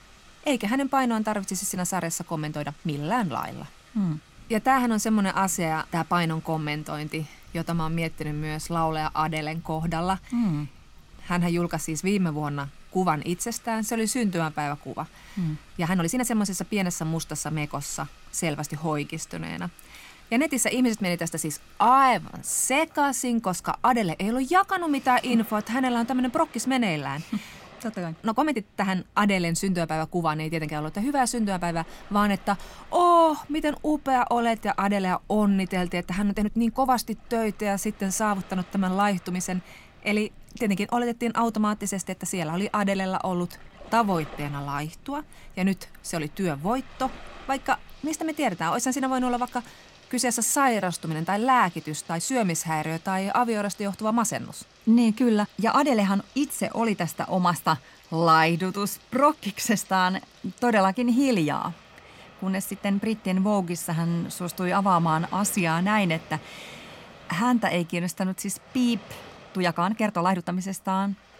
eikä hänen painoaan tarvitsisi siinä sarjassa kommentoida millään lailla. Mm. Ja tämähän on semmoinen asia, tämä painon kommentointi, jota maan oon miettinyt myös lauleja Adelen kohdalla. Mm. Hän julkaisi siis viime vuonna kuvan itsestään, se oli syntymäpäiväkuva. Mm. Ja hän oli siinä semmoisessa pienessä mustassa mekossa selvästi hoikistuneena. Ja netissä ihmiset meni tästä siis aivan sekaisin, koska Adele ei ollut jakanut mitään infoa, että hänellä on tämmöinen brokkis meneillään. Totta kai. No kommentit tähän Adelen syntyäpäiväkuvaan ei tietenkään ollut, että hyvää syntyäpäivää, vaan että oh, miten upea olet ja Adelea onniteltiin, että hän on tehnyt niin kovasti töitä ja sitten saavuttanut tämän laihtumisen. Eli tietenkin oletettiin automaattisesti, että siellä oli Adelella ollut tavoitteena laihtua ja nyt se oli työvoitto, vaikka mistä me tiedetään? oissa siinä voinut olla vaikka kyseessä sairastuminen tai lääkitys tai syömishäiriö tai avioidasta johtuva masennus. Niin kyllä. Ja Adelehan itse oli tästä omasta laihdutusprokkiksestaan todellakin hiljaa. Kunnes sitten Brittien Vogueissa hän suostui avaamaan asiaa näin, että häntä ei kiinnostanut siis piip tujakaan kertoa laihduttamisestaan,